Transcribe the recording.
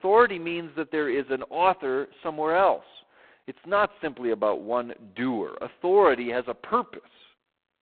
means that there is an author somewhere else. It's not simply about one doer. Authority has a purpose.